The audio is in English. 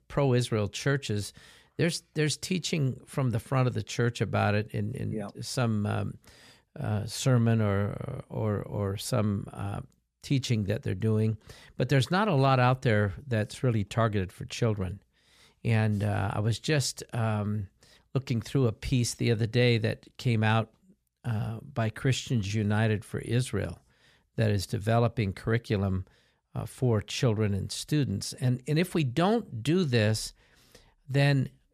pro-Israel churches, there's there's teaching from the front of the church about it in, in yep. some um, uh, sermon or or or some uh, teaching that they're doing. But there's not a lot out there that's really targeted for children. And uh, I was just um, Looking through a piece the other day that came out uh, by Christians United for Israel that is developing curriculum uh, for children and students. And, and if we don't do this, then